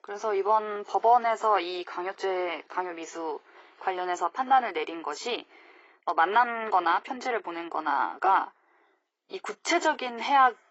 그래서 음. 이번 법원에서 이 강요죄, 강요 미수 관련해서 판단을 내린 것이 뭐 만난거나 편지를 보낸거나가 이 구체적인 해악